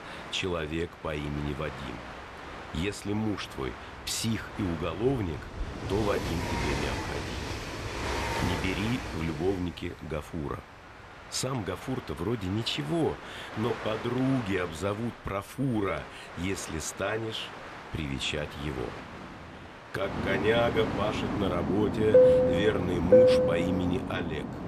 человек по имени Вадим. Если муж твой, псих и уголовник, то Вадим тебе необходим. «Не бери в любовники Гафура». Сам Гафур-то вроде ничего, но подруги обзовут профура, если станешь привечать его. Как коняга пашет на работе верный муж по имени Олег.